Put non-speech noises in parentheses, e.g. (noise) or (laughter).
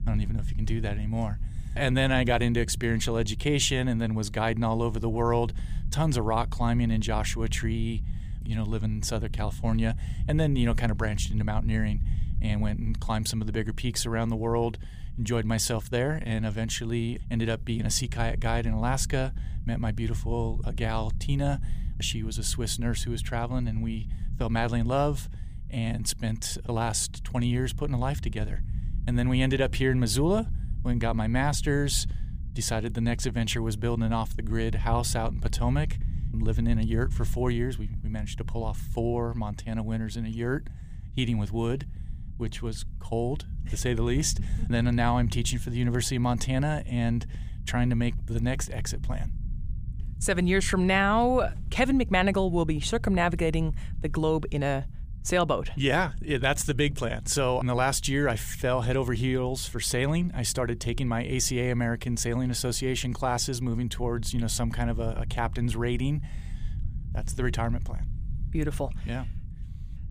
I don't even know if you can do that anymore. And then I got into experiential education and then was guiding all over the world. Tons of rock climbing in Joshua Tree, you know, living in Southern California. And then, you know, kind of branched into mountaineering and went and climbed some of the bigger peaks around the world. Enjoyed myself there and eventually ended up being a sea kayak guide in Alaska. Met my beautiful gal, Tina. She was a Swiss nurse who was traveling and we fell madly in love and spent the last 20 years putting a life together. And then we ended up here in Missoula went and got my master's, decided the next adventure was building an off-the-grid house out in Potomac. am living in a yurt for four years. We, we managed to pull off four Montana winters in a yurt, heating with wood, which was cold, to say the least. (laughs) and then and now I'm teaching for the University of Montana and trying to make the next exit plan. Seven years from now, Kevin McManigle will be circumnavigating the globe in a sailboat yeah, yeah that's the big plan so in the last year i fell head over heels for sailing i started taking my aca american sailing association classes moving towards you know some kind of a, a captain's rating that's the retirement plan beautiful yeah